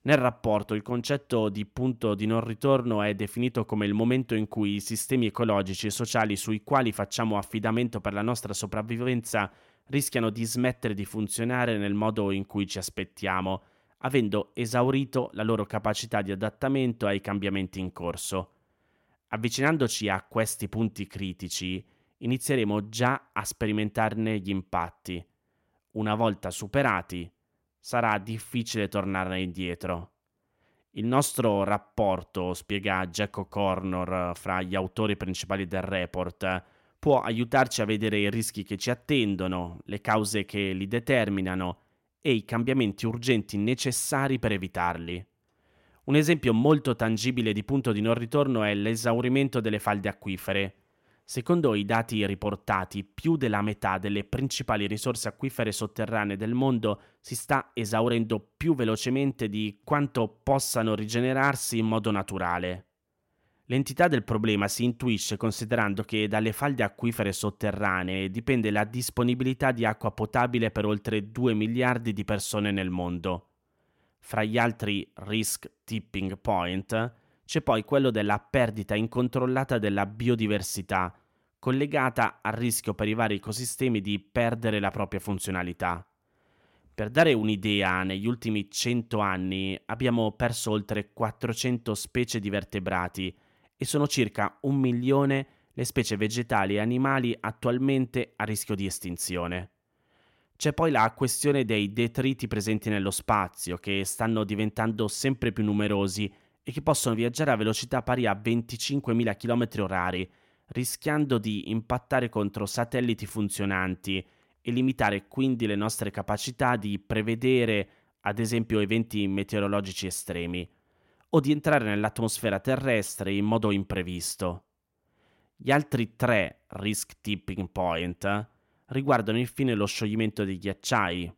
Nel rapporto il concetto di punto di non ritorno è definito come il momento in cui i sistemi ecologici e sociali sui quali facciamo affidamento per la nostra sopravvivenza rischiano di smettere di funzionare nel modo in cui ci aspettiamo, avendo esaurito la loro capacità di adattamento ai cambiamenti in corso. Avvicinandoci a questi punti critici, Inizieremo già a sperimentarne gli impatti. Una volta superati, sarà difficile tornare indietro. Il nostro rapporto spiega Giacomo Corner fra gli autori principali del report, può aiutarci a vedere i rischi che ci attendono, le cause che li determinano e i cambiamenti urgenti necessari per evitarli. Un esempio molto tangibile di punto di non ritorno è l'esaurimento delle falde acquifere. Secondo i dati riportati, più della metà delle principali risorse acquifere sotterranee del mondo si sta esaurendo più velocemente di quanto possano rigenerarsi in modo naturale. L'entità del problema si intuisce considerando che dalle falde acquifere sotterranee dipende la disponibilità di acqua potabile per oltre 2 miliardi di persone nel mondo. Fra gli altri risk tipping point, c'è poi quello della perdita incontrollata della biodiversità, collegata al rischio per i vari ecosistemi di perdere la propria funzionalità. Per dare un'idea, negli ultimi 100 anni abbiamo perso oltre 400 specie di vertebrati e sono circa un milione le specie vegetali e animali attualmente a rischio di estinzione. C'è poi la questione dei detriti presenti nello spazio, che stanno diventando sempre più numerosi. E che possono viaggiare a velocità pari a 25.000 km orari, rischiando di impattare contro satelliti funzionanti e limitare quindi le nostre capacità di prevedere, ad esempio, eventi meteorologici estremi, o di entrare nell'atmosfera terrestre in modo imprevisto. Gli altri tre risk tipping point riguardano infine lo scioglimento dei ghiacciai,